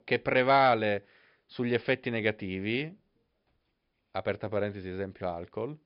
che prevale sugli effetti negativi. Aperta parentesi esempio alcol.